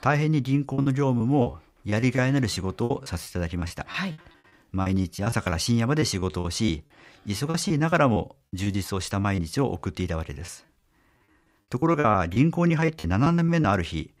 大変に銀行の業務もやりがいのある仕事をさせていただきました、はい、毎日朝から深夜まで仕事をし忙しいながらも充実をした毎日を送っていたわけですところが銀行に入って7年目のある日